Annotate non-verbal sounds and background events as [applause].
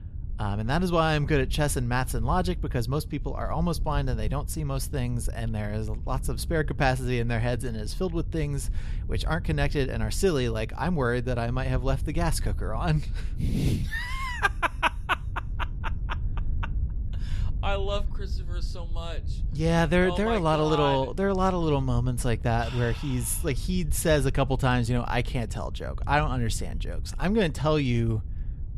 Um, and that is why I'm good at chess and maths and logic because most people are almost blind and they don't see most things, and there is lots of spare capacity in their heads and it is filled with things which aren't connected and are silly, like I'm worried that I might have left the gas cooker on. [laughs] i love christopher so much yeah there oh, there are a lot God. of little there are a lot of little moments like that where he's like he says a couple times you know i can't tell joke i don't understand jokes i'm going to tell you